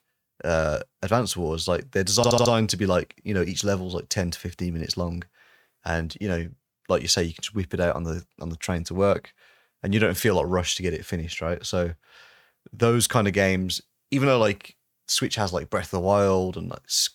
uh Advance Wars, like they're designed to be like, you know, each level's like 10 to 15 minutes long. And you know, like you say, you can just whip it out on the on the train to work. And you don't feel a like, rush to get it finished, right? So those kind of games, even though like Switch has like Breath of the Wild and like